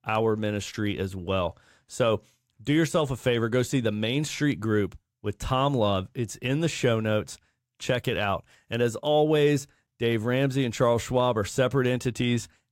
our ministry as well so do yourself a favor go see the main Street group with Tom Love it's in the show notes check it out and as always Dave Ramsey and Charles Schwab are separate entities